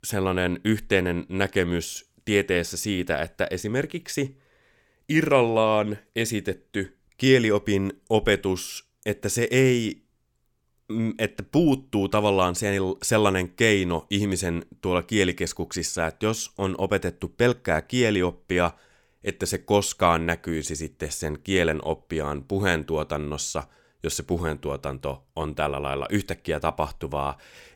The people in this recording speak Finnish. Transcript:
sellainen yhteinen näkemys tieteessä siitä, että esimerkiksi irrallaan esitetty kieliopin opetus, että se ei, että puuttuu tavallaan sellainen keino ihmisen tuolla kielikeskuksissa, että jos on opetettu pelkkää kielioppia, että se koskaan näkyisi sitten sen kielen oppiaan puheentuotannossa jos se puheentuotanto on tällä lailla yhtäkkiä tapahtuvaa.